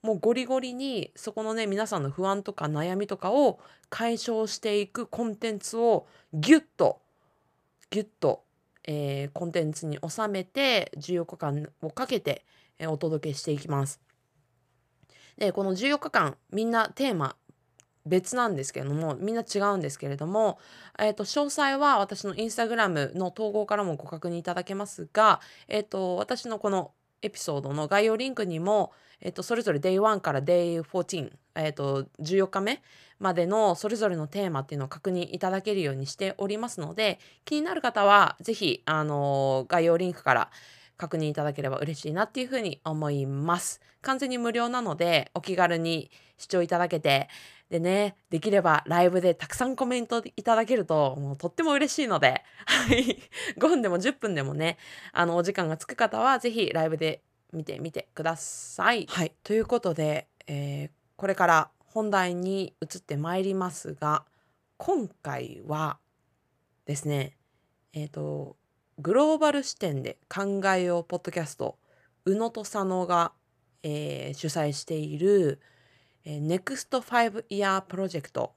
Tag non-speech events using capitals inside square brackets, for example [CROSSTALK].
もうゴリゴリにそこのね皆さんの不安とか悩みとかを解消していくコンテンツをギュッとギュッとえー、コンテンツに収めて14日間をかけて、えー、お届けしていきますでこの14日間みんなテーマ別なんですけれども、みんな違うんですけれども、えー、と詳細は私のインスタグラムの統合からもご確認いただけますが、えー、と私のこのエピソードの概要リンクにも、えー、とそれぞれ Day1 から Day14、えー、と14日目までのそれぞれのテーマっていうのを確認いただけるようにしておりますので、気になる方はぜひ、あのー、概要リンクから確認いただければ嬉しいなっていうふうに思います。完全に無料なので、お気軽に視聴いただけて、で,ね、できればライブでたくさんコメントいただけるともうとっても嬉しいので [LAUGHS] 5分でも10分でもねあのお時間がつく方はぜひライブで見てみてください。はい、ということで、えー、これから本題に移ってまいりますが今回はですねえっ、ー、とグローバル視点で考えようポッドキャスト宇野と佐野が、えー、主催しているネクスト・ファイブ・イヤー・プロジェクト